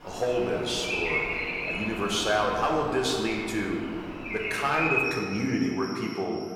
a wholeness or a universality how will this lead to the kind of community where people